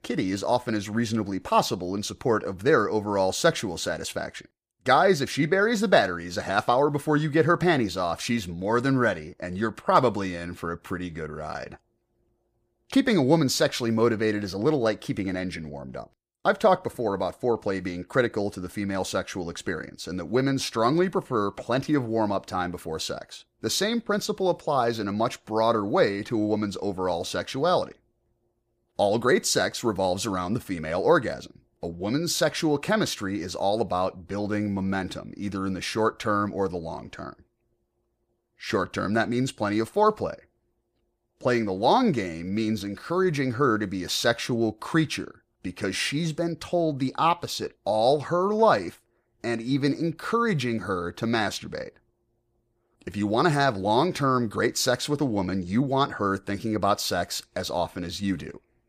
kitty as often as reasonably possible in support of their overall sexual satisfaction. Guys, if she buries the batteries a half hour before you get her panties off, she's more than ready, and you're probably in for a pretty good ride. Keeping a woman sexually motivated is a little like keeping an engine warmed up. I've talked before about foreplay being critical to the female sexual experience, and that women strongly prefer plenty of warm-up time before sex. The same principle applies in a much broader way to a woman's overall sexuality. All great sex revolves around the female orgasm. A woman's sexual chemistry is all about building momentum, either in the short term or the long term. Short term, that means plenty of foreplay. Playing the long game means encouraging her to be a sexual creature because she's been told the opposite all her life and even encouraging her to masturbate. If you want to have long term great sex with a woman, you want her thinking about sex as often as you do.